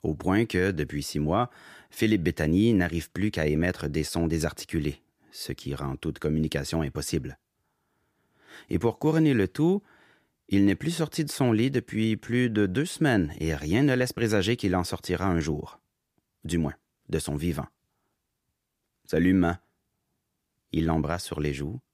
au point que, depuis six mois, Philippe Bettany n'arrive plus qu'à émettre des sons désarticulés, ce qui rend toute communication impossible. Et pour couronner le tout, il n'est plus sorti de son lit depuis plus de deux semaines, et rien ne laisse présager qu'il en sortira un jour, du moins, de son vivant. Il l'embrasse sur les joues,